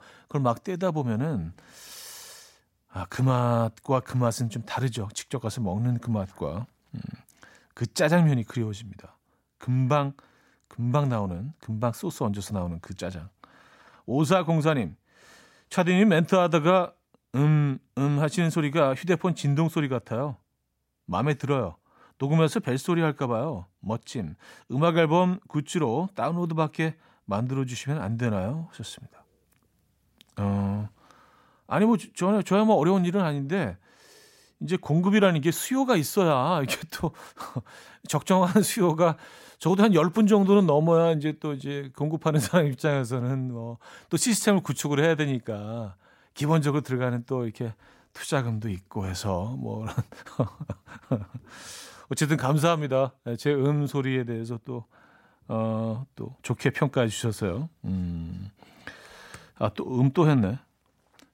그걸 막 떼다 보면은 아, 그 맛과 그 맛은 좀 다르죠. 직접 가서 먹는 그 맛과. 그 짜장면이 그리워집니다. 금방, 금방 나오는, 금방 소스 얹어서 나오는 그 짜장. 5404님, 차디님 멘트 하다가, 음, 음 하시는 소리가 휴대폰 진동 소리 같아요. 마음에 들어요. 녹음해서 벨소리 할까봐요. 멋짐. 음악 앨범 굿즈로 다운로드 받게 만들어 주시면 안 되나요? 좋습니다. 어, 아니, 뭐, 저, 저야 뭐 어려운 일은 아닌데, 이제 공급이라는 게 수요가 있어야 이게 또 적정한 수요가 적어도 한 10분 정도는 넘어야 이제 또 이제 공급하는 사람 입장에서는 뭐또 시스템을 구축을 해야 되니까 기본적으로 들어가는 또 이렇게 투자금도 있고 해서 뭐 어쨌든 감사합니다. 제 음소리에 대해서 또어또 어또 좋게 평가해 주셔서요. 음. 아또음또 음또 했네.